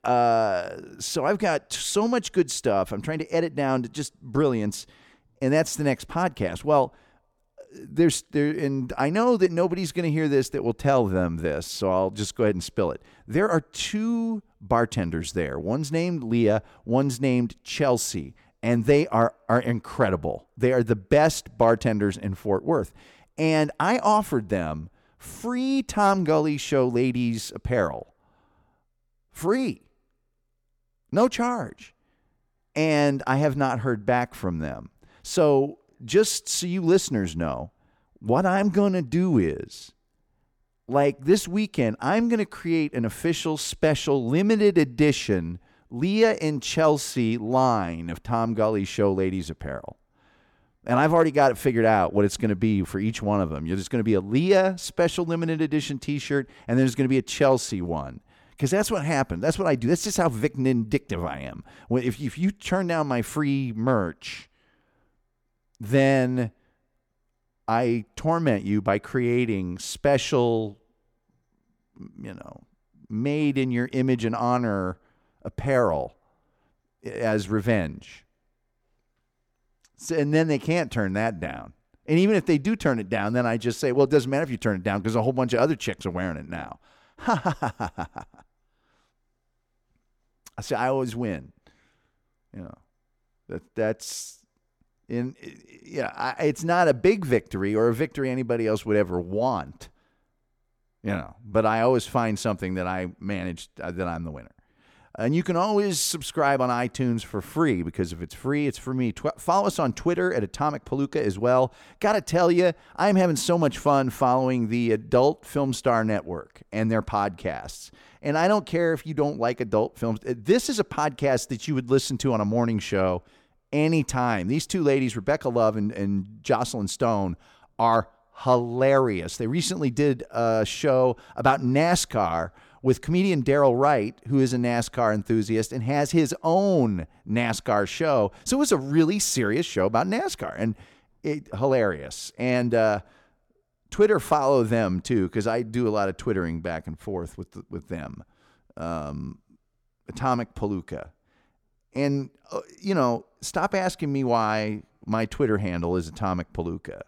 uh, so I've got so much good stuff. I'm trying to edit down to just brilliance. And that's the next podcast. Well, there's there and I know that nobody's gonna hear this that will tell them this, so I'll just go ahead and spill it. There are two bartenders there. One's named Leah, one's named Chelsea, and they are, are incredible. They are the best bartenders in Fort Worth. And I offered them free Tom Gully Show Ladies apparel. Free. No charge. And I have not heard back from them. So, just so you listeners know, what I'm going to do is, like this weekend, I'm going to create an official special limited edition Leah and Chelsea line of Tom Gully Show Ladies Apparel. And I've already got it figured out what it's going to be for each one of them. There's going to be a Leah special limited edition t shirt, and there's going to be a Chelsea one. Because that's what happened. That's what I do. That's just how vindictive I am. If you turn down my free merch, then I torment you by creating special, you know, made in your image and honor apparel as revenge. And then they can't turn that down. And even if they do turn it down, then I just say, well, it doesn't matter if you turn it down because a whole bunch of other chicks are wearing it now. I say I always win. You know that that's. And yeah, you know, it's not a big victory or a victory anybody else would ever want, you know. But I always find something that I managed, uh, that I'm the winner. And you can always subscribe on iTunes for free because if it's free, it's for me. Tw- follow us on Twitter at Atomic Palooka as well. Got to tell you, I'm having so much fun following the Adult Film Star Network and their podcasts. And I don't care if you don't like adult films, this is a podcast that you would listen to on a morning show anytime these two ladies rebecca love and, and jocelyn stone are hilarious they recently did a show about nascar with comedian daryl wright who is a nascar enthusiast and has his own nascar show so it was a really serious show about nascar and it hilarious and uh, twitter follow them too because i do a lot of twittering back and forth with, with them um, atomic palooka and, you know, stop asking me why my Twitter handle is Atomic Palooka.